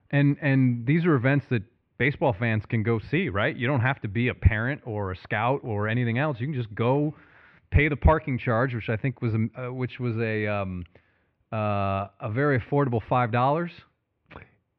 And and these are events that baseball fans can go see, right? You don't have to be a parent or a scout or anything else. You can just go, pay the parking charge, which I think was a, which was a um, uh, a very affordable five dollars.